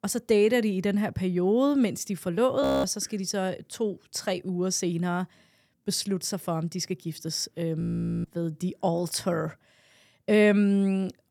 og så dater de i den her periode, mens de er forlovet, og så skal de så to-tre uger senere beslutte sig for, om de skal giftes øhm, op ved de alter. Øhm,